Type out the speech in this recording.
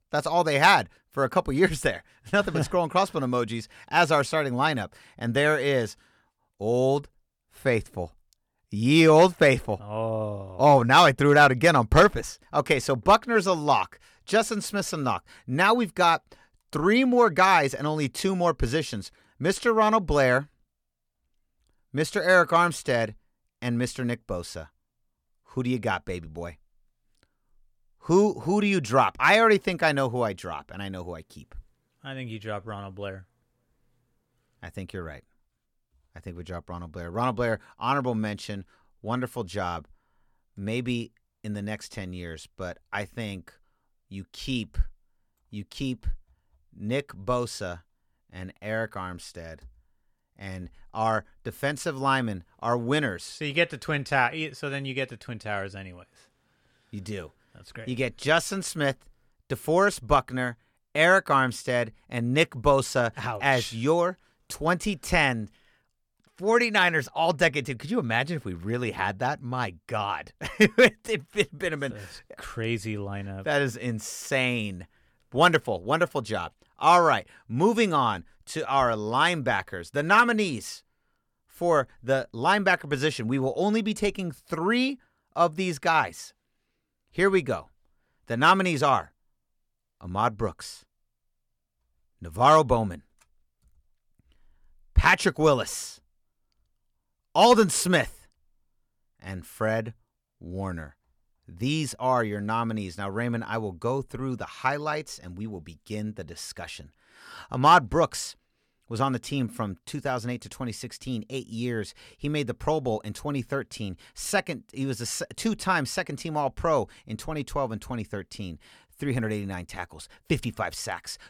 That's all they had for a couple years there. Nothing but skull and crossbone emojis as our starting lineup. And there is, old faithful, ye old faithful. Oh. Oh, now I threw it out again on purpose. Okay, so Buckner's a lock. Justin Smith's a lock. Now we've got three more guys and only two more positions Mr. Ronald Blair Mr. Eric Armstead and Mr. Nick Bosa. who do you got baby boy who who do you drop I already think I know who I drop and I know who I keep. I think you drop Ronald Blair. I think you're right. I think we drop Ronald Blair Ronald Blair honorable mention wonderful job maybe in the next 10 years but I think you keep you keep. Nick Bosa and Eric Armstead and our defensive linemen are winners. So you get the Twin t- So then you get the Twin Towers, anyways. You do. That's great. You get Justin Smith, DeForest Buckner, Eric Armstead, and Nick Bosa Ouch. as your 2010 49ers all-decade Could you imagine if we really had that? My God, it have been, been, been a crazy lineup. That is insane. Wonderful, wonderful job. All right, moving on to our linebackers. The nominees for the linebacker position, we will only be taking 3 of these guys. Here we go. The nominees are Ahmad Brooks, Navarro Bowman, Patrick Willis, Alden Smith, and Fred Warner. These are your nominees. Now, Raymond, I will go through the highlights and we will begin the discussion. Ahmad Brooks was on the team from 2008 to 2016, eight years. He made the Pro Bowl in 2013. Second, he was a two time second team All Pro in 2012 and 2013. 389 tackles, 55 sacks,